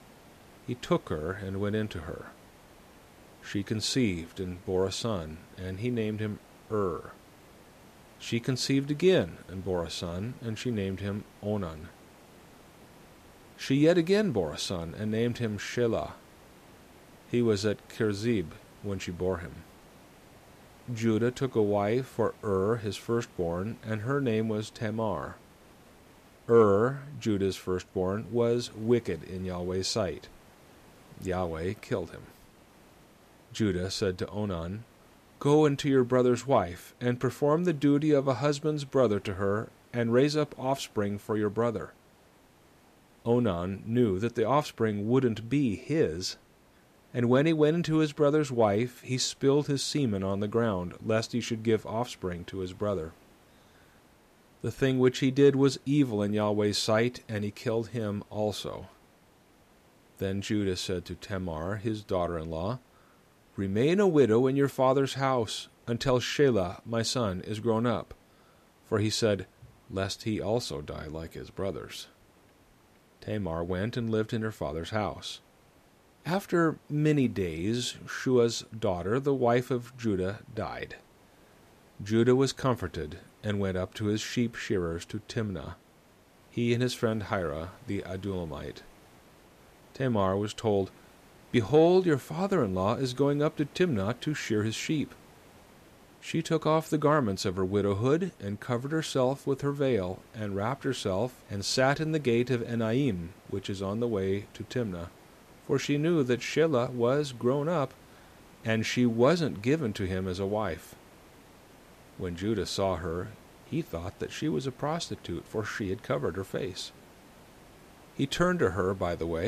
He took her and went into her. She conceived and bore a son, and he named him Er. She conceived again and bore a son, and she named him Onan. She yet again bore a son and named him Shelah. He was at Kirzeb when she bore him. Judah took a wife for Ur, his firstborn, and her name was Tamar. Ur, Judah's firstborn, was wicked in Yahweh's sight. Yahweh killed him. Judah said to Onan, Go into your brother's wife and perform the duty of a husband's brother to her and raise up offspring for your brother. Onan knew that the offspring wouldn't be his. And when he went into his brother's wife, he spilled his semen on the ground, lest he should give offspring to his brother. The thing which he did was evil in Yahweh's sight, and he killed him also. Then Judah said to Tamar, his daughter in law, Remain a widow in your father's house until Shelah, my son, is grown up. For he said, Lest he also die like his brothers. Tamar went and lived in her father's house. After many days, Shua's daughter, the wife of Judah, died. Judah was comforted and went up to his sheep shearers to Timnah. He and his friend Hira, the Adulamite, Tamar was told, "Behold, your father-in-law is going up to Timnah to shear his sheep." She took off the garments of her widowhood and covered herself with her veil and wrapped herself and sat in the gate of Enaim, which is on the way to Timnah. For she knew that Shelah was grown up and she wasn't given to him as a wife. When Judah saw her, he thought that she was a prostitute, for she had covered her face. He turned to her by the